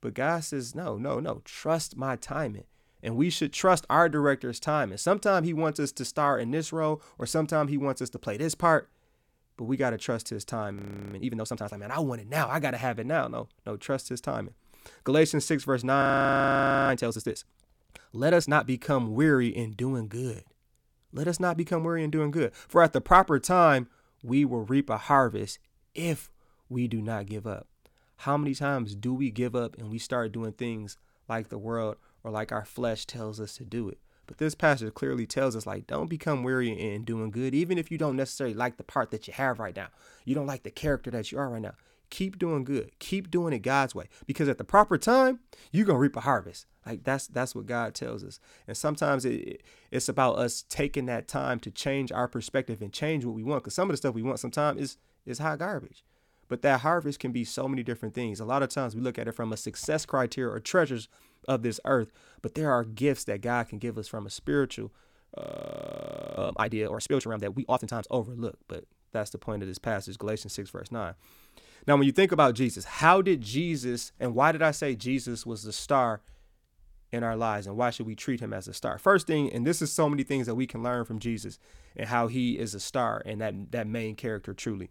But God says, no, no, no. Trust my timing, and we should trust our director's timing. Sometimes he wants us to start in this role, or sometimes he wants us to play this part but we got to trust his timing and even though sometimes like man i want it now i got to have it now no no trust his timing galatians 6 verse 9 tells us this let us not become weary in doing good let us not become weary in doing good for at the proper time we will reap a harvest if we do not give up how many times do we give up and we start doing things like the world or like our flesh tells us to do it but this passage clearly tells us like don't become weary in doing good even if you don't necessarily like the part that you have right now. You don't like the character that you are right now. Keep doing good. Keep doing it God's way because at the proper time you're going to reap a harvest. Like that's that's what God tells us. And sometimes it it's about us taking that time to change our perspective and change what we want because some of the stuff we want sometimes is is high garbage. But that harvest can be so many different things. A lot of times we look at it from a success criteria or treasures of this earth, but there are gifts that God can give us from a spiritual um, idea or a spiritual realm that we oftentimes overlook. But that's the point of this passage, Galatians 6, verse 9. Now, when you think about Jesus, how did Jesus and why did I say Jesus was the star in our lives? And why should we treat him as a star? First thing, and this is so many things that we can learn from Jesus and how he is a star and that that main character truly.